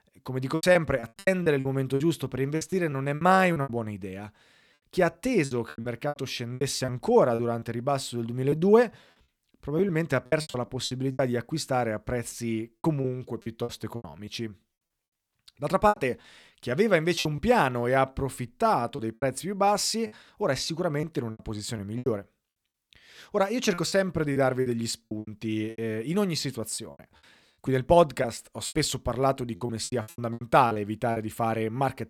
Come dico sempre, attendere il momento giusto per investire non è mai una buona idea. Chi ha atteso che il mercato scendesse ancora durante il ribasso del 2002 probabilmente ha perso la possibilità di acquistare a prezzi comunque piuttosto economici. D'altra parte, chi aveva invece un piano e ha approfittato dei prezzi più bassi, ora è sicuramente in una posizione migliore. Ora, io cerco sempre di darvi degli spunti eh, in ogni situazione. Qui nel podcast ho spesso parlato di come sia fondamentale evitare di fare